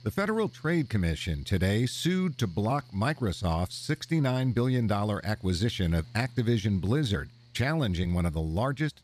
the federal trade commission today sued to block microsoft's $69 billion acquisition of activision blizzard challenging one of the largest